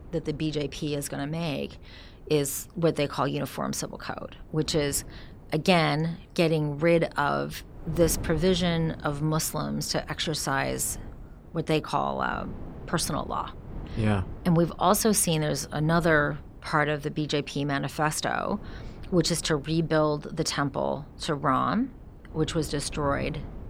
that the BJP is going to make is what they call uniform civil code, which is Again, getting rid of this provision of Muslims to exercise what they call uh, personal law. Yeah. And we've also seen there's another part of the BJP manifesto, which is to rebuild the temple to Ram, which was destroyed